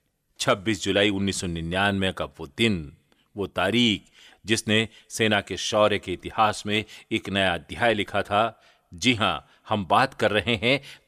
26 जुलाई उन्नीस सौ निन्यानवे का वो दिन वो तारीख जिसने सेना के शौर्य के इतिहास में एक नया अध्याय लिखा था जी हां हम बात कर रहे हैं